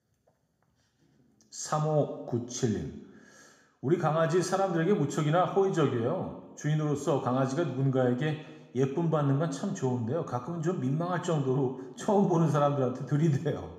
3597님. 우리 강아지 사람들에게 무척이나 호의적이에요. 주인으로서 강아지가 누군가에게 예쁨 받는 건참 좋은데요. 가끔은 좀 민망할 정도로 처음 보는 사람들한테 들이대요.